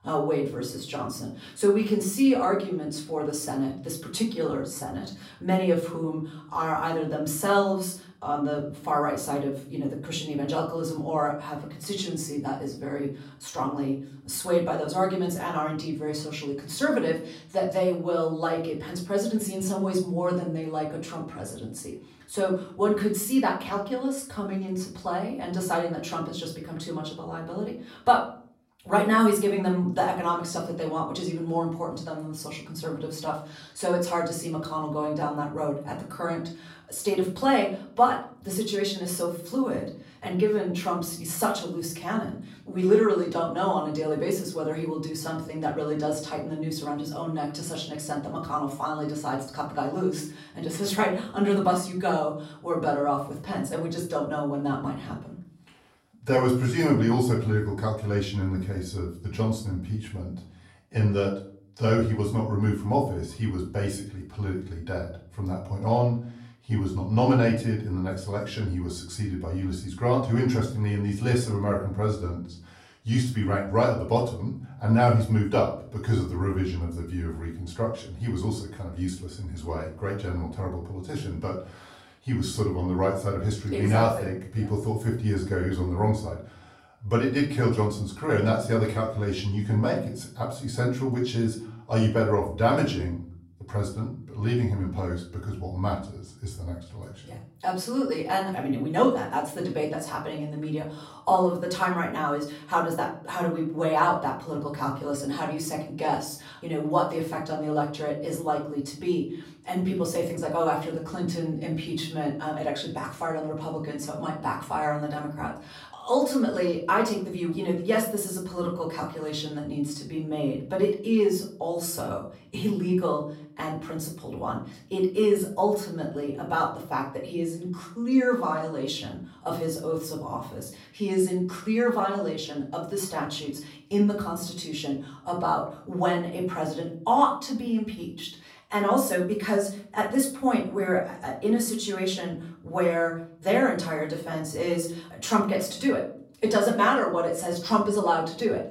uh, Wade versus Johnson. So we can see arguments for the Senate, this particular Senate, many of whom are either themselves on the far right side of, you know, the Christian evangelicalism or have a constituency that is very strongly swayed by those arguments and are indeed very socially conservative that they will like a Pence presidency in some ways more than they like a Trump presidency. So one could see that calculus coming into play and deciding that Trump has just become too much of a liability. But Right now, he's giving them the economic stuff that they want, which is even more important to them than the social conservative stuff. So it's hard to see McConnell going down that road at the current state of play. But the situation is so fluid. And given Trump's such a loose cannon, we literally don't know on a daily basis whether he will do something that really does tighten the noose around his own neck to such an extent that McConnell finally decides to cut the guy loose and just says, right, under the bus you go, we're better off with Pence. And we just don't know when that might happen there was presumably also political calculation in the case of the johnson impeachment in that though he was not removed from office he was basically politically dead from that point on he was not nominated in the next election he was succeeded by ulysses grant who interestingly in these lists of american presidents used to be ranked right at the bottom and now he's moved up because of the revision of the view of reconstruction he was also kind of useless in his way great general terrible politician but he was sort of on the right side of history. Exactly. We now think people yeah. thought 50 years ago he was on the wrong side. But it did kill Johnson's career. And that's the other calculation you can make. It's absolutely central, which is are you better off damaging the president, but leaving him in post because what matters is the next election? Yeah absolutely. and, i mean, we know that. that's the debate that's happening in the media. all of the time right now is how does that, how do we weigh out that political calculus and how do you second guess, you know, what the effect on the electorate is likely to be. and people say things like, oh, after the clinton impeachment, uh, it actually backfired on the republicans, so it might backfire on the democrats. ultimately, i take the view, you know, yes, this is a political calculation that needs to be made, but it is also a legal and principled one. it is ultimately about the fact that he is, in clear violation of his oaths of office. He is in clear violation of the statutes in the Constitution about when a president ought to be impeached. And also because at this point, we're in a situation where their entire defense is Trump gets to do it. It doesn't matter what it says. Trump is allowed to do it,